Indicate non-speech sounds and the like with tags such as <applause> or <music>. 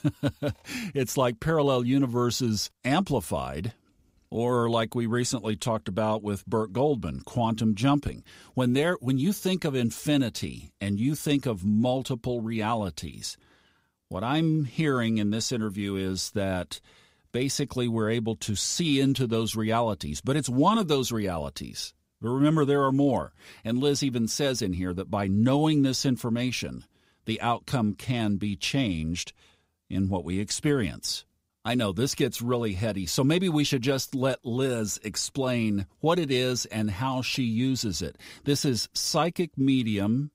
<laughs> it's like parallel universes amplified, or like we recently talked about with Burt Goldman, quantum jumping. When there when you think of infinity and you think of multiple realities, what I'm hearing in this interview is that Basically, we're able to see into those realities, but it's one of those realities. But remember, there are more. And Liz even says in here that by knowing this information, the outcome can be changed in what we experience. I know this gets really heady. So maybe we should just let Liz explain what it is and how she uses it. This is psychic medium